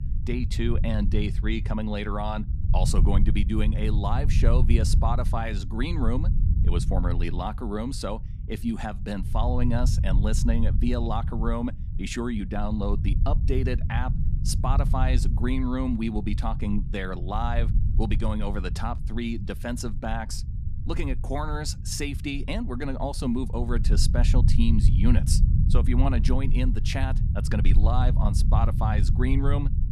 day two and day three coming later on. Also, going to be doing a live show via Spotify's Green Room. It was formerly Locker Room, so if you have been following us and listening via Locker Room, be sure you download the updated app, Spotify's Green Room. We will be talking there live. We'll be going over the top three defensive backs. Looking at corners, safety, and we're gonna also move over to special teams units. So if you want to join in the chat, that's gonna be live on Spotify's green room.